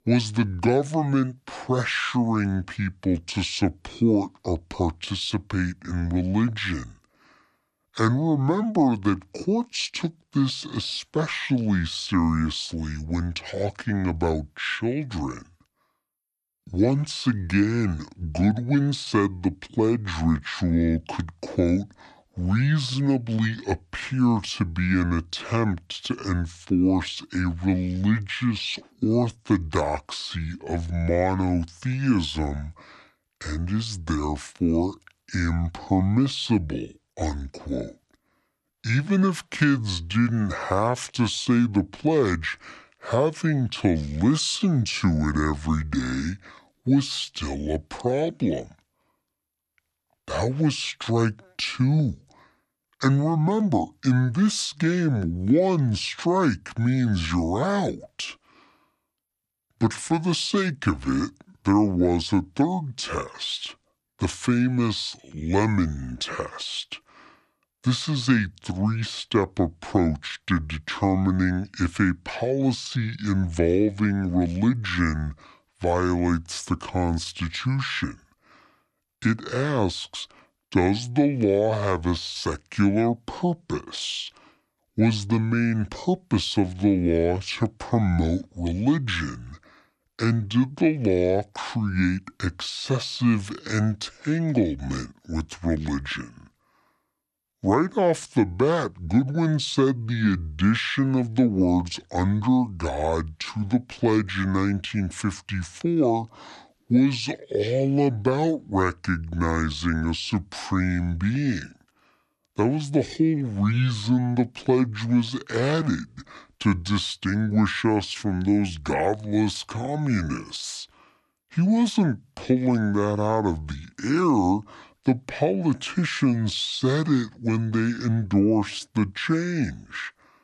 was the government pressuring people to support or participate in religion? And remember that courts took this especially seriously when talking about children. Once again, Goodwin said the pledge ritual could, quote, reasonably appear to be an attempt to enforce a religious orthodoxy of monotheism and is therefore impermissible, unquote. Even if kids didn't have to say the pledge, having to listen to it every day was still a problem. That was strike two. And remember, in this game, one strike means you're out. But for the sake of it, there was a third test. The famous Lemon Test. This is a three step approach to determining if a policy involving religion violates the Constitution. It asks Does the law have a secular purpose? Was the main purpose of the law to promote religion? And did the law create excessive entanglement with religion? Right off the bat, Goodwin said the addition of the words under God to the pledge in 1954 was all about recognizing a supreme being. That was the whole reason the pledge was added, to distinguish us from those godless communists. He wasn't pulling that out of the air. The politicians said it when they endorsed the change.